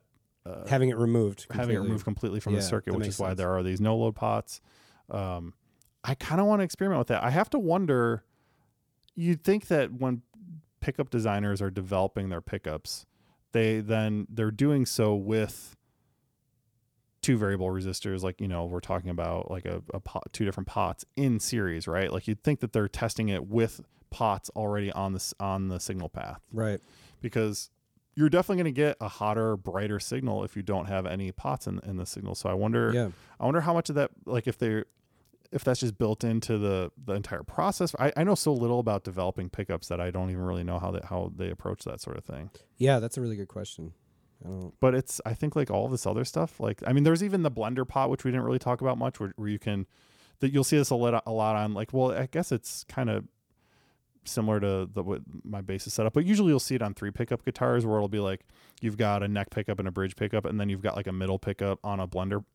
uh, having it removed completely. having it removed completely from yeah, the circuit which is why sense. there are these no load pots um I kind of want to experiment with that. I have to wonder, you'd think that when pickup designers are developing their pickups, they then they're doing so with two variable resistors. Like, you know, we're talking about like a, a pot, two different pots in series, right? Like you'd think that they're testing it with pots already on the, on the signal path. Right. Because you're definitely going to get a hotter, brighter signal if you don't have any pots in, in the signal. So I wonder, yeah. I wonder how much of that, like if they're, if that's just built into the the entire process, I, I know so little about developing pickups that I don't even really know how that how they approach that sort of thing. Yeah, that's a really good question. I don't... But it's, I think, like all this other stuff. Like, I mean, there's even the blender pot, which we didn't really talk about much, where, where you can, that you'll see this a lot, a lot on, like, well, I guess it's kind of similar to the what my bass is set up but usually you'll see it on three pickup guitars where it'll be like you've got a neck pickup and a bridge pickup and then you've got like a middle pickup on a blender